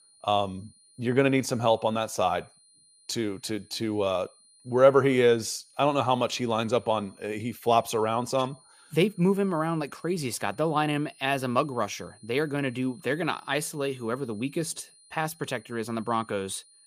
Um, you're gonna need some help on that side to to to uh wherever he is. I don't know how much he lines up on. he flops around some. They move him around like crazy, Scott. They'll line him as a mug rusher. They are gonna do, they're gonna isolate whoever the weakest pass protector is on the Broncos,